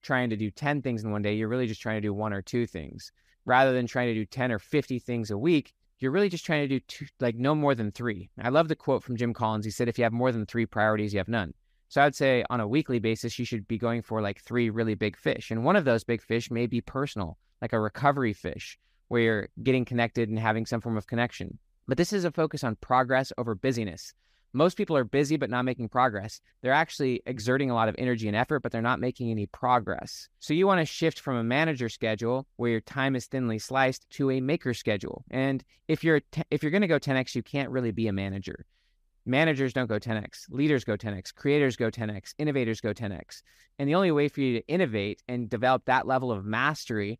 trying to do 10 things in one day you're really just trying to do one or two things. rather than trying to do 10 or 50 things a week, you're really just trying to do two, like no more than three. I love the quote from Jim Collins he said if you have more than three priorities you have none. So I would say on a weekly basis you should be going for like three really big fish and one of those big fish may be personal like a recovery fish where you're getting connected and having some form of connection. but this is a focus on progress over busyness most people are busy but not making progress they're actually exerting a lot of energy and effort but they're not making any progress so you want to shift from a manager schedule where your time is thinly sliced to a maker schedule and if you're a te- if you're going to go 10x you can't really be a manager managers don't go 10x leaders go 10x creators go 10x innovators go 10x and the only way for you to innovate and develop that level of mastery